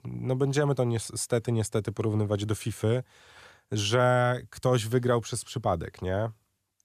no będziemy to niestety, niestety porównywać do FIFA. Że ktoś wygrał przez przypadek, nie?